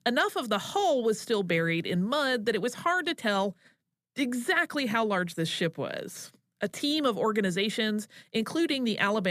enough of the hull was still buried in mud that it was hard to tell exactly how large this ship was. A team of organizations, including the